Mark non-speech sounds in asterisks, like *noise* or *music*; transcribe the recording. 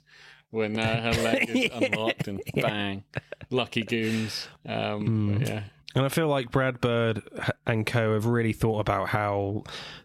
when uh, her leg *laughs* is unlocked and bang. Lucky goons. Um, Mm. Yeah. And I feel like Brad Bird and Co have really thought about how